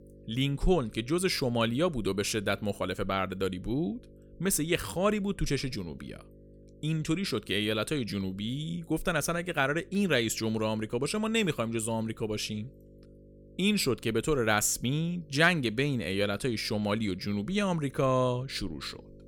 لینکلن که جز شمالیا بود و به شدت مخالف بردهداری بود مثل یه خاری بود تو چش جنوبیا اینطوری شد که ایالت های جنوبی گفتن اصلا اگه قرار این رئیس جمهور آمریکا باشه ما نمی‌خوایم جز آمریکا باشیم این شد که به طور رسمی جنگ بین ایالت های شمالی و جنوبی آمریکا شروع شد